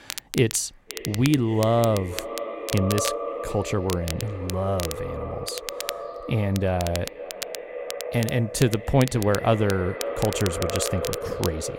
It's we love in this culture we're in love animals and uh, and and to the point to where other cultures would just think we're crazy